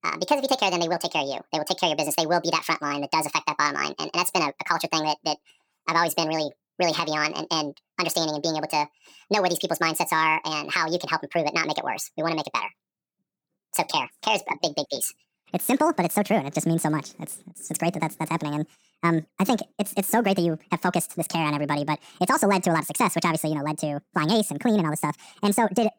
because if you take care of them, they will take care of you. They will take care of your business. They will be that front line that does affect that bottom line. and And that's been a, a culture thing that that I've always been really, really heavy on and, and understanding and being able to know where these people's mindsets are and how you can help improve it, not make it worse. We want to make it better. So care, care is a big, big piece. It's simple, but it's so true, and it just means so much. It's it's it's great that that's that's happening, and um, I think it's it's so great that you have focused this care on everybody. But it's also led to a lot of success, which obviously you know led to flying ace and clean and all this stuff and so did